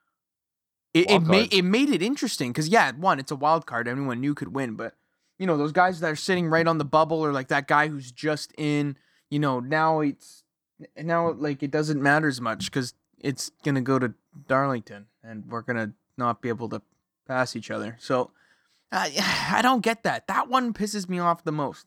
it, it, ma- it made it interesting. Cause yeah, it one, it's a wild card. Anyone knew could win. But, you know, those guys that are sitting right on the bubble or like that guy who's just in, you know, now it's, now like it doesn't matter as much. Cause, it's going to go to Darlington and we're going to not be able to pass each other. So uh, I don't get that. That one pisses me off the most.